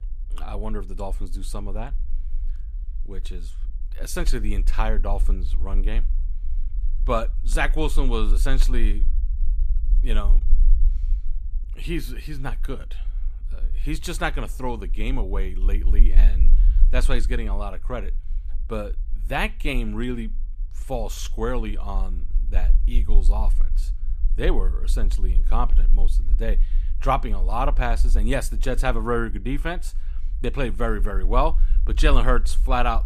I wonder if the Dolphins do some of that, which is essentially the entire Dolphins' run game. But Zach Wilson was essentially. You know he's he's not good uh, he's just not gonna throw the game away lately, and that's why he's getting a lot of credit, but that game really falls squarely on that Eagles offense. They were essentially incompetent most of the day, dropping a lot of passes, and yes, the Jets have a very good defense they play very very well, but Jalen hurts flat out